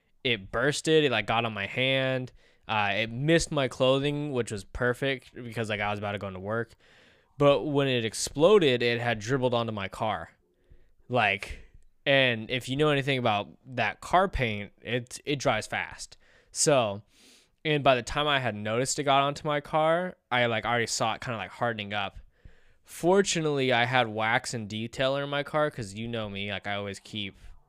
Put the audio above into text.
it bursted. It, like, got on my hand. Uh, it missed my clothing, which was perfect because, like, I was about to go to work. But when it exploded, it had dribbled onto my car. Like, and if you know anything about that car paint, it, it dries fast. So... And by the time I had noticed it got onto my car, I like already saw it kind of like hardening up. Fortunately, I had wax and detailer in my car because you know me like I always keep